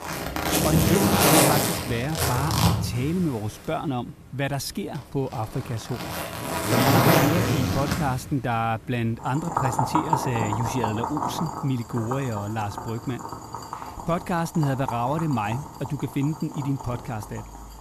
Og en hjælp kan faktisk være bare at tale med vores børn om, hvad der sker på Afrikas horn. Det kan du høre i podcasten, der blandt andre præsenteres af Jussi Adler Olsen, Mille og Lars Brygmand. Podcasten hedder Hvad rager det mig, og du kan finde den i din podcast-app.